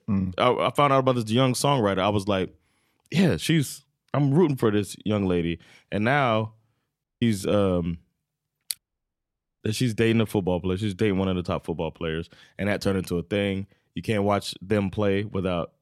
mm. I, I found out about this young songwriter. I was like, yeah, she's. I'm rooting for this young lady. And now she's. that she's dating a football player. She's dating one of the top football players, and that turned into a thing. You can't watch them play without